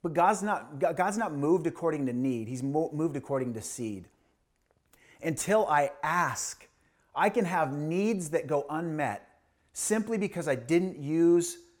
but God's not, God's not moved according to need. He's moved according to seed. Until I ask, I can have needs that go unmet simply because I didn't use